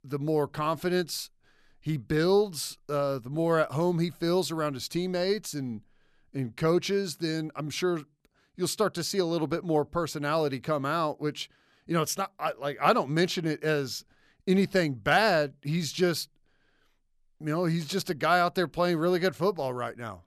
the more confidence he builds, uh, the more at home he feels around his teammates. And, and coaches, then I'm sure you'll start to see a little bit more personality come out. Which, you know, it's not I, like I don't mention it as anything bad. He's just, you know, he's just a guy out there playing really good football right now,